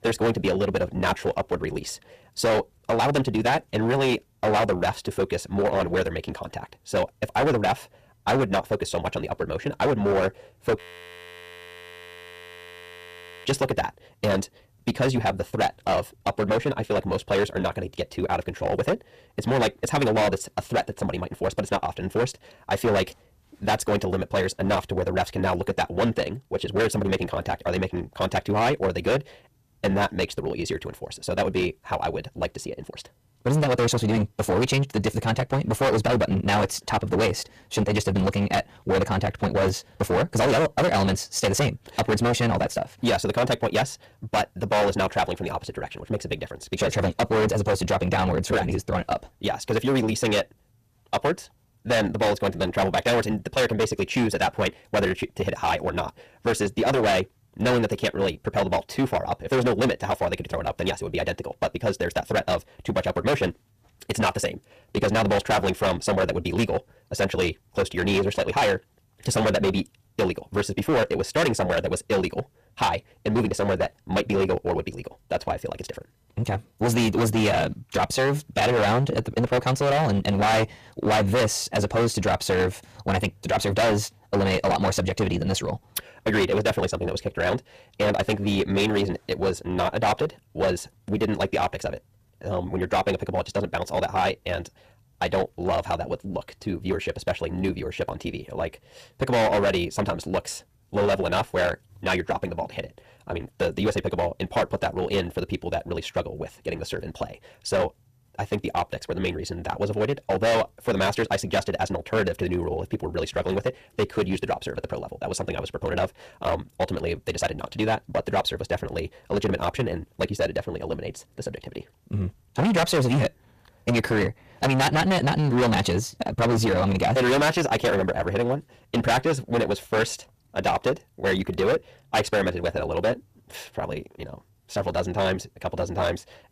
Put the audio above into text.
there's going to be a little bit of natural upward release. So allow them to do that and really allow the refs to focus more on where they're making contact. So. If I were the ref, I would not focus so much on the upward motion. I would more focus Just look at that. And because you have the threat of upward motion, I feel like most players are not going to get too out of control with it. It's more like it's having a law that's a threat that somebody might enforce, but it's not often enforced. I feel like that's going to limit players enough to where the refs can now look at that one thing which is where is somebody making contact are they making contact too high or are they good and that makes the rule easier to enforce so that would be how i would like to see it enforced but isn't that what they were supposed to be doing before we changed the diff the contact point before it was belly button now it's top of the waist shouldn't they just have been looking at where the contact point was before, because all the other elements stay the same: upwards motion, all that stuff. Yeah. So the contact point, yes, but the ball is now traveling from the opposite direction, which makes a big difference because sure, you're traveling upwards as opposed to dropping downwards from somebody who's throwing it up. Yes, because if you're releasing it upwards, then the ball is going to then travel back downwards, and the player can basically choose at that point whether to to hit it high or not. Versus the other way. Knowing that they can't really propel the ball too far up, if there was no limit to how far they could throw it up, then yes, it would be identical. But because there's that threat of too much upward motion, it's not the same. Because now the ball's traveling from somewhere that would be legal, essentially close to your knees or slightly higher, to somewhere that may be illegal. Versus before, it was starting somewhere that was illegal, high, and moving to somewhere that might be legal or would be legal. That's why I feel like it's different. Okay. Was the was the uh, drop serve batted around at the, in the pro council at all, and and why why this as opposed to drop serve when I think the drop serve does eliminate a lot more subjectivity than this rule? Agreed, it was definitely something that was kicked around, and I think the main reason it was not adopted was we didn't like the optics of it. Um, when you're dropping a pickleball, it just doesn't bounce all that high and. I don't love how that would look to viewership, especially new viewership on TV. Like, pickleball already sometimes looks low level enough where now you're dropping the ball to hit it. I mean, the, the USA Pickleball, in part, put that rule in for the people that really struggle with getting the serve in play. So I think the optics were the main reason that was avoided. Although, for the Masters, I suggested as an alternative to the new rule if people were really struggling with it. They could use the drop serve at the pro level. That was something I was a proponent of. Um, ultimately, they decided not to do that. But the drop serve was definitely a legitimate option. And like you said, it definitely eliminates the subjectivity. Mm-hmm. How many drop serves have you hit in your career? I mean, not not in a, not in real matches. Probably zero. I'm gonna guess. In real matches, I can't remember ever hitting one. In practice, when it was first adopted, where you could do it, I experimented with it a little bit. Probably you know several dozen times, a couple dozen times,